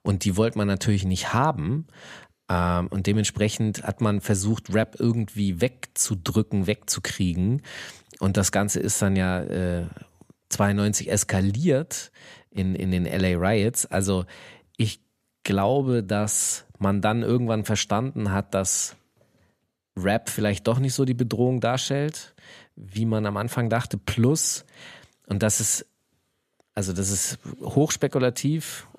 und die wollte man natürlich nicht haben ähm, und dementsprechend hat man versucht, Rap irgendwie wegzudrücken, wegzukriegen und das Ganze ist dann ja äh, 92 eskaliert in, in den LA Riots. Also ich glaube, dass man dann irgendwann verstanden hat, dass Rap vielleicht doch nicht so die Bedrohung darstellt, wie man am Anfang dachte. Plus und das ist also das ist hochspekulativ